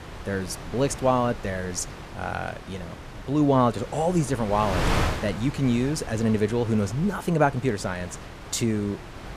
There's Blixt Wallet. There's uh, you know Blue Wallet. There's all these different wallets that you can use as an individual who knows nothing about computer science to.